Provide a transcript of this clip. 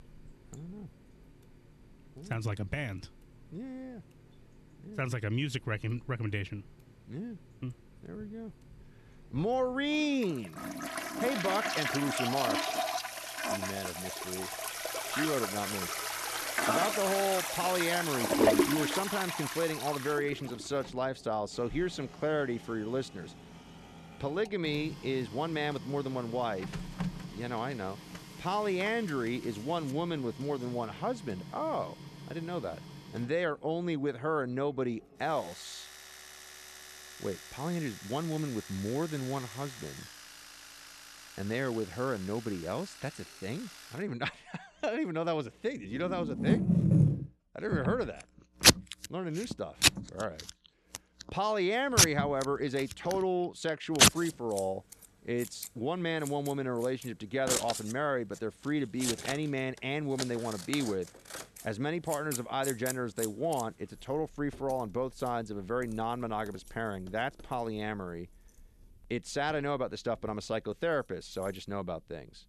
i don't know what? sounds like a band yeah yeah, yeah. sounds like a music rec- recommendation yeah hmm. there we go maureen hey buck and producer mark you man of mystery she wrote it not me about the whole polyamory thing, you were sometimes conflating all the variations of such lifestyles, so here's some clarity for your listeners. Polygamy is one man with more than one wife. You yeah, know, I know. Polyandry is one woman with more than one husband. Oh, I didn't know that. And they are only with her and nobody else. Wait, polyandry is one woman with more than one husband. And they are with her and nobody else? That's a thing? I don't even, even know that was a thing. Did you know that was a thing? I never heard of that. Learning new stuff. All right. Polyamory, however, is a total sexual free for all. It's one man and one woman in a relationship together, often married, but they're free to be with any man and woman they want to be with. As many partners of either gender as they want, it's a total free for all on both sides of a very non monogamous pairing. That's polyamory. It's sad, I know about this stuff, but I'm a psychotherapist, so I just know about things.